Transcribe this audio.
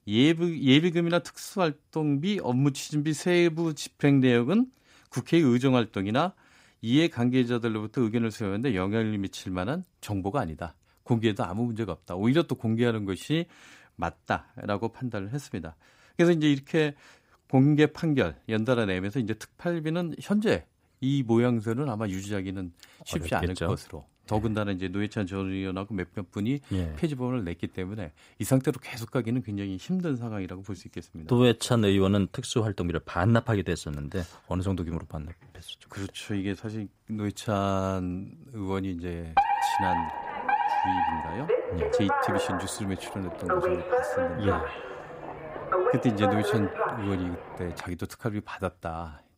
예비, 예비금이나 특수활동비 업무추진비 세부 집행내역은 국회 의정활동이나 의 이해관계자들로부터 의견을 수렴는데 영향을 미칠만한 정보가 아니다. 공개해도 아무 문제가 없다. 오히려 또 공개하는 것이 맞다라고 판단을 했습니다. 그래서 이제 이렇게. 공개 판결 연달아 내면서 이제 특팔비는 현재 이 모양새는 아마 유지하기는 쉽지 어렵겠죠. 않을 것으로. 더군다나 이제 노회찬 전 의원하고 몇몇 분이 예. 폐지 법을 냈기 때문에 이 상태로 계속 가기는 굉장히 힘든 상황이라고 볼수 있겠습니다. 노회찬 의원은 특수활동비를 반납하게 됐었는데 어느 정도 금으로 반납했었죠. 그렇죠. 이게 사실 노회찬 의원이 이제 지난 9일인가요? 예. JTBC 뉴스룸에 출연했던 거 저도 봤었는데. 예. 그때 이제 노희천 의원이 그때 자기도 특활비 받았다.